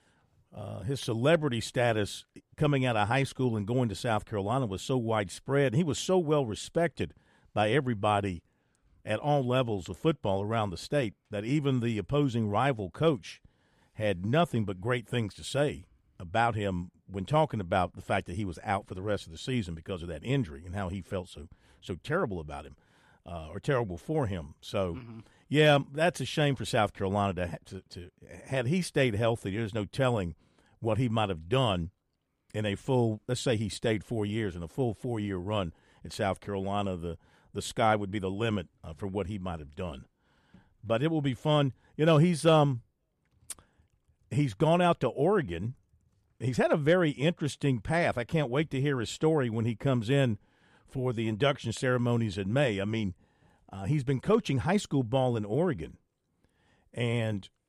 his celebrity status coming out of high school and going to south carolina was so widespread, he was so well respected by everybody at all levels of football around the state that even the opposing rival coach had nothing but great things to say. About him, when talking about the fact that he was out for the rest of the season because of that injury, and how he felt so so terrible about him, uh, or terrible for him. So, mm-hmm. yeah, that's a shame for South Carolina to, to to had he stayed healthy. There's no telling what he might have done in a full. Let's say he stayed four years in a full four year run in South Carolina. The, the sky would be the limit uh, for what he might have done. But it will be fun, you know. He's um. He's gone out to Oregon. He's had a very interesting path. I can't wait to hear his story when he comes in for the induction ceremonies in May. I mean, uh, he's been coaching high school ball in Oregon, and